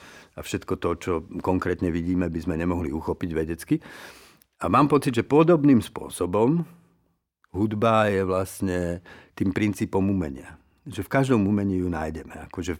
a všetko to, čo konkrétne vidíme, by sme nemohli uchopiť vedecky. A mám pocit, že podobným spôsobom hudba je vlastne tým princípom umenia že v každom umení ju nájdeme, akože v